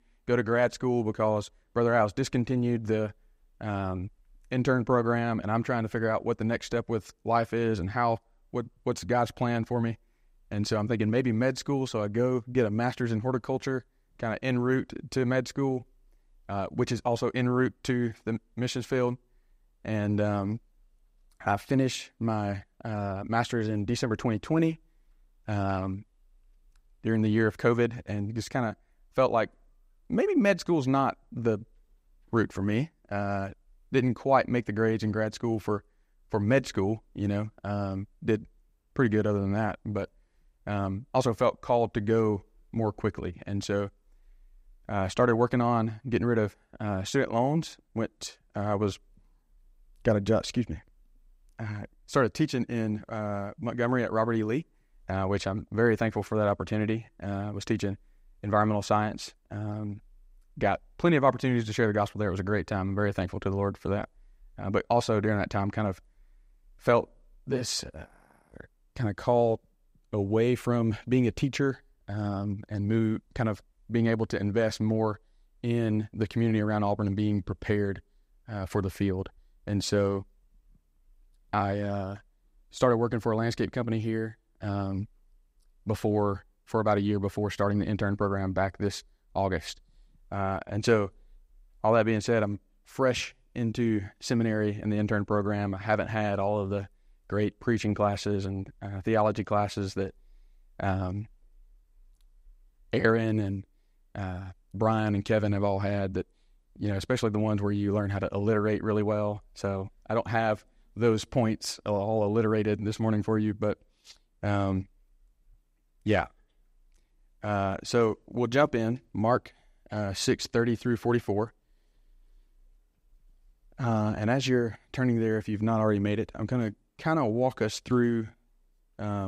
Go to grad school because Brother House discontinued the um, intern program, and I'm trying to figure out what the next step with life is and how what what's God's plan for me. And so I'm thinking maybe med school. So I go get a master's in horticulture, kind of en route to med school, uh, which is also en route to the missions field. And um, I finish my uh, master's in December 2020. Um, during the year of COVID, and just kind of felt like maybe med school's not the route for me. Uh, didn't quite make the grades in grad school for, for med school, you know, um, did pretty good other than that, but um, also felt called to go more quickly. And so I uh, started working on getting rid of uh, student loans. Went, I uh, was got a job, excuse me. I uh, started teaching in uh, Montgomery at Robert E. Lee. Uh, which I'm very thankful for that opportunity. Uh, was teaching environmental science, um, got plenty of opportunities to share the gospel there. It was a great time. I'm very thankful to the Lord for that. Uh, but also during that time, kind of felt this uh, kind of call away from being a teacher um, and move, kind of being able to invest more in the community around Auburn and being prepared uh, for the field. And so I uh, started working for a landscape company here. Um, before for about a year before starting the intern program back this August, uh, and so all that being said, I'm fresh into seminary and the intern program. I haven't had all of the great preaching classes and uh, theology classes that um, Aaron and uh, Brian and Kevin have all had. That you know, especially the ones where you learn how to alliterate really well. So I don't have those points all alliterated this morning for you, but. Um. Yeah. Uh, so we'll jump in Mark uh, six thirty through forty four. Uh, and as you're turning there, if you've not already made it, I'm gonna kind of walk us through